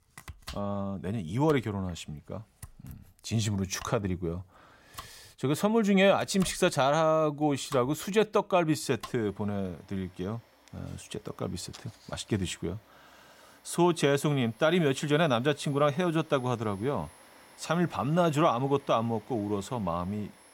어, 내년 2월에 결혼하십니까 음, 진심으로 축하드리고요 저기 선물 중에 아침 식사 잘 하고시라고 오 수제 떡갈비 세트 보내드릴게요 예, 수제 떡갈비 세트 맛있게 드시고요 소재숙님 딸이 며칠 전에 남자친구랑 헤어졌다고 하더라고요. 3일 밤낮으로 아무것도 안 먹고 울어서 마음이